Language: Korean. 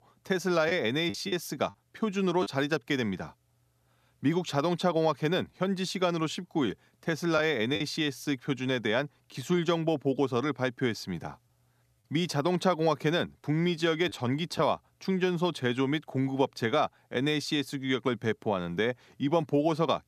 테슬라의 NACS가 표준으로 자리잡게 됩니다. 미국 자동차공학회는 현지 시간으로 19일 테슬라의 NACS 표준에 대한 기술정보보고서를 발표했습니다. 미 자동차공학회는 북미 지역의 전기차와 충전소 제조 및 공급업체가 NACS 규격을 배포하는데 이번 보고서가